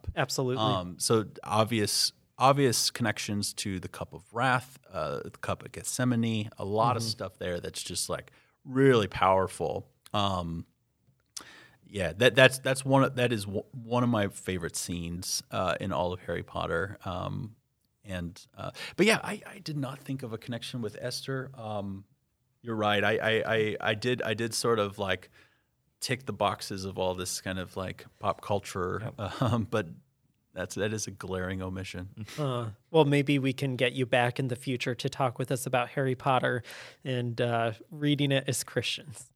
Absolutely. Um So obvious obvious connections to the cup of wrath, uh, the cup of Gethsemane. A lot mm-hmm. of stuff there that's just like really powerful. Um yeah, that, that's, that's one of, that is one of my favorite scenes uh, in all of Harry Potter um, and uh, but yeah I, I did not think of a connection with Esther. Um, you're right. I I, I, I, did, I did sort of like tick the boxes of all this kind of like pop culture yep. um, but that's, that is a glaring omission. uh, well maybe we can get you back in the future to talk with us about Harry Potter and uh, reading it as Christians.